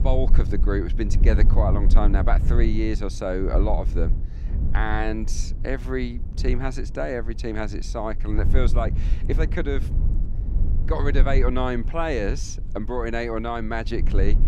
bulk of the group has been together quite a long time now, about three years or so. A lot of them. And every team has its day. Every team has its cycle, and it feels like if they could have got rid of eight or nine players and brought in eight or nine magically